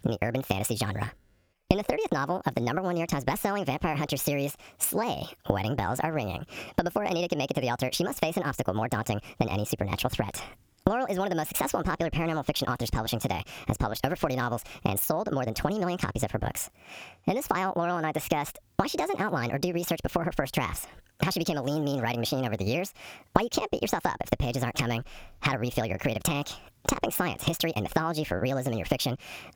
in the urban fantasy genre. In the 30th novel of the number one New York Times bestselling Vampire Hunter series, *Slay*, wedding bells are ringing. But before Anita can make it to the altar, she must face an obstacle more daunting than any supernatural threat. Laurel is one of the most successful and popular paranormal fiction authors publishing today, has published over 40 novels and sold more than 20 million copies of her books. In this file, Laurel and I discussed why she doesn't outline or do research before her first drafts, how she became a lean, mean writing machine over the years, why you can't beat yourself up if the pages aren't coming, how to refill your creative tank. Tapping science, history, and mythology for realism in your fiction,